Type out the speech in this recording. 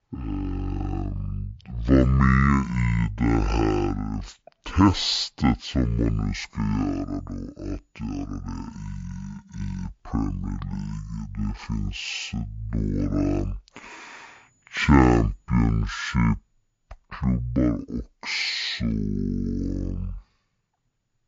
vara med i det här testet som man nu ska göra då, att göra det i, i Premier League. Det finns några Championship-klubbar också. Mm,